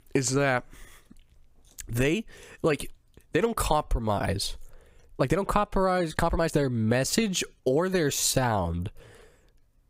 is that they like they don't compromise. Like they don't compromise compromise their message or their sound.